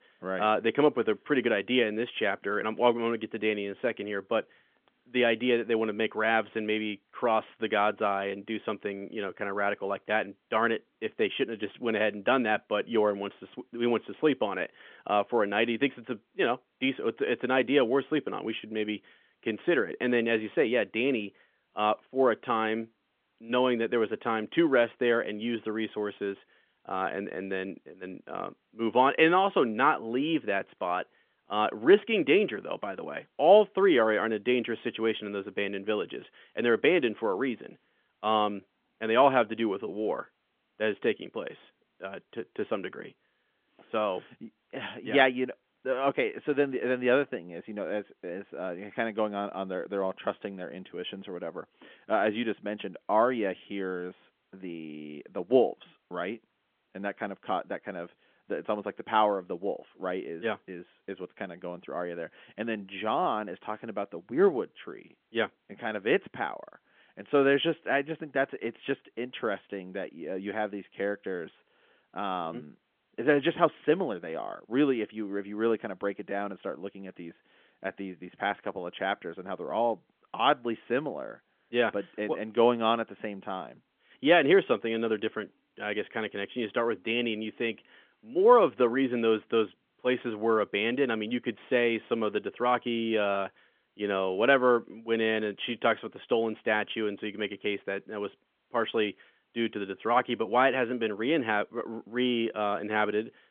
uh, they come up with a pretty good idea in this chapter. And I'm, I'm going to get to Danny in a second here, but the idea that they want to make raves and maybe cross the God's eye and do something, you know, kind of radical like that. And darn it, if they shouldn't have just went ahead and done that, but Joran wants to, we sw- wants to sleep on it uh, for a night. He thinks it's a, you know, decent. It's, it's an idea we're sleeping on. We should maybe consider it. And then as you say, yeah, Danny uh, for a time, Knowing that there was a time to rest there and use the resources, uh, and and then and then uh, move on, and also not leave that spot, uh, risking danger though. By the way, all three are, are in a dangerous situation in those abandoned villages, and they're abandoned for a reason, um, and they all have to do with a war that is taking place uh, to to some degree. So, yeah, yeah you know. Okay, so then, the, then the other thing is, you know, as as uh, kind of going on on their, they're all trusting their intuitions or whatever. Uh, as you just mentioned, Arya hears the the wolves, right? And that kind of caught that kind of. It's almost like the power of the wolf, right? Is, yeah. is is what's kind of going through Arya there? And then John is talking about the weirwood tree, yeah, and kind of its power. And so there's just, I just think that's it's just interesting that you have these characters. Um, mm-hmm. Just how similar they are, really. If you if you really kind of break it down and start looking at these at these these past couple of chapters and how they're all oddly similar, yeah. But and, well, and going on at the same time, yeah. And here's something another different, I guess, kind of connection. You start with Danny, and you think more of the reason those those places were abandoned. I mean, you could say some of the Dithraki, uh, you know, whatever went in, and she talks about the stolen statue, and so you can make a case that that was partially due to the Dothraki, but why it hasn't been re-inhabited